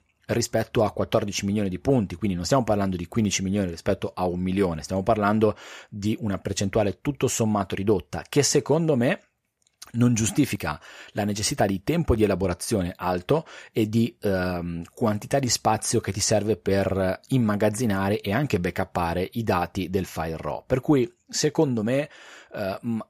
Rispetto a 14 milioni di punti, quindi non stiamo parlando di 15 milioni rispetto a un milione, stiamo parlando di una percentuale tutto sommato ridotta che secondo me. Non giustifica la necessità di tempo di elaborazione alto e di ehm, quantità di spazio che ti serve per immagazzinare e anche backupare i dati del file raw. Per cui, secondo me, eh,